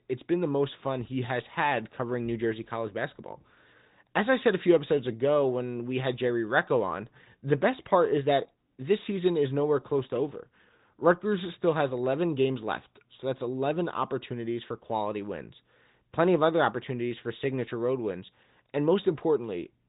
it's been the most fun he has had covering New Jersey college basketball as i said a few episodes ago when we had jerry recco on the best part is that this season is nowhere close to over rutgers still has 11 games left so that's 11 opportunities for quality wins plenty of other opportunities for signature road wins and most importantly